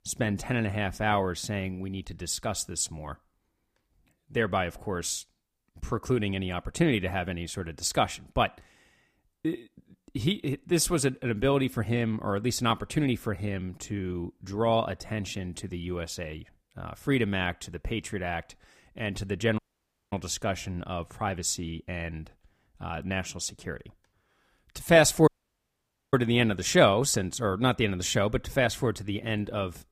spend ten and a half hours saying we need to discuss this more, thereby, of course, precluding any opportunity to have any sort of discussion. But. It, he, this was an ability for him, or at least an opportunity for him to draw attention to the USA uh, Freedom Act, to the Patriot Act, and to the general discussion of privacy and uh, national security. To fast forward to the end of the show, since or not the end of the show, but to fast forward to the end of